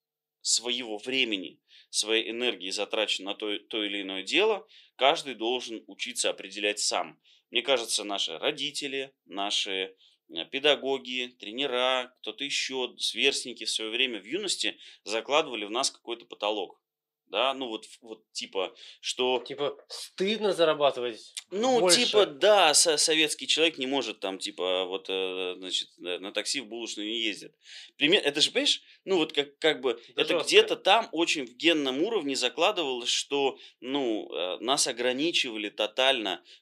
своего времени, своей энергии, затраченной на то, то или иное дело каждый должен учиться определять сам. Мне кажется, наши родители, наши педагоги, тренера, кто-то еще, сверстники в свое время в юности закладывали в нас какой-то потолок. Да, ну вот, вот типа, что... Типа, стыдно зарабатывать. Ну, больше. типа, да, советский человек не может там, типа, вот, значит, на такси в булочную не ездит. Пример... Это же, понимаешь, ну, вот как, как бы да это жёстко. где-то там очень в генном уровне закладывалось, что, ну, нас ограничивали тотально,